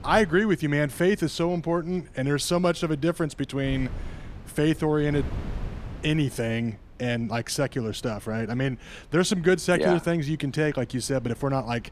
I agree with you, man, faith is so important and there's so much of a difference between faith-oriented anything and like secular stuff, right? I mean, there's some good secular yeah. things you can take, like you said. But if we're not like